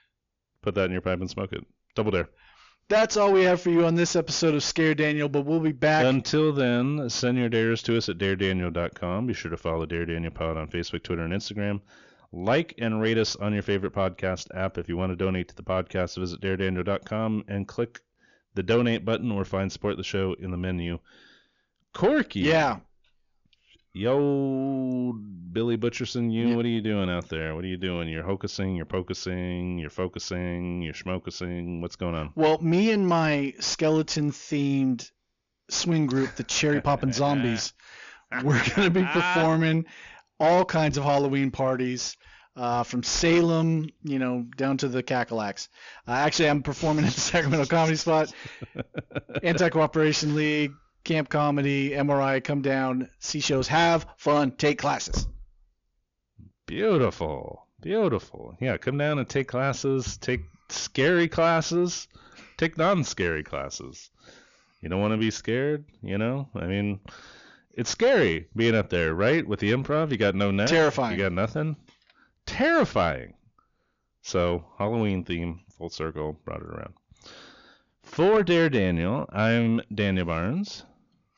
put that in your pipe and smoke it. Double dare. That's all we have for you on this episode of Scare Daniel, but we'll be back. Until then, send your dares to us at daredaniel.com. Be sure to follow Dare Daniel Pod on Facebook, Twitter, and Instagram. Like and rate us on your favorite podcast app. If you want to donate to the podcast, visit daredaniel.com and click the donate button or find support the show in the menu. Corky. Yeah. Yo, Billy Butcherson, you, yeah. what are you doing out there? What are you doing? You're hocusing, you're pocusing, you're focusing, you're schmocusing. What's going on? Well, me and my skeleton themed swing group, the Cherry Poppin' Zombies, we're going to be performing all kinds of Halloween parties uh, from Salem, you know, down to the Cackalacks. Uh, actually, I'm performing at the Sacramento Comedy Spot, Anti Cooperation League. Camp comedy, MRI, come down, see shows, have fun, take classes. Beautiful. Beautiful. Yeah, come down and take classes. Take scary classes. Take non scary classes. You don't want to be scared, you know? I mean, it's scary being up there, right? With the improv, you got no net. Terrifying. You got nothing. Terrifying. So, Halloween theme, full circle, brought it around. For Dare Daniel, I'm Daniel Barnes.